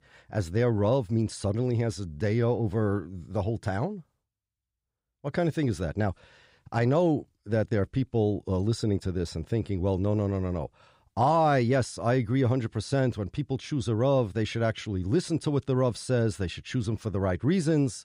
as their Rav means suddenly he has a daya over the whole town? What kind of thing is that? Now, I know that there are people uh, listening to this and thinking, well, no, no, no, no, no. I, yes, i agree 100%. when people choose a Rav, they should actually listen to what the Rov says. they should choose them for the right reasons.